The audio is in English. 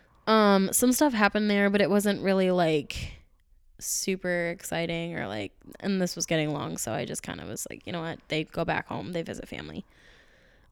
Um, some stuff happened there, but it wasn't really like super exciting or like. And this was getting long, so I just kind of was like, you know what? They go back home. They visit family.